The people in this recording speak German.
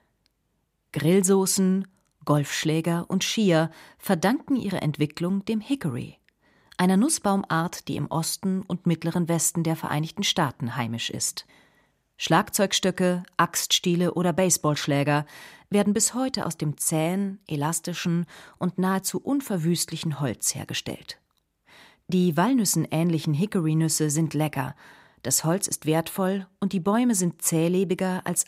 Grillsoßen, Golfschläger und Schier verdanken ihre Entwicklung dem Hickory, einer Nussbaumart, die im Osten und mittleren Westen der Vereinigten Staaten heimisch ist. Schlagzeugstöcke, Axtstiele oder Baseballschläger werden bis heute aus dem zähen, elastischen und nahezu unverwüstlichen Holz hergestellt. Die walnüssenähnlichen Hickorynüsse sind lecker, das Holz ist wertvoll und die Bäume sind zählebiger als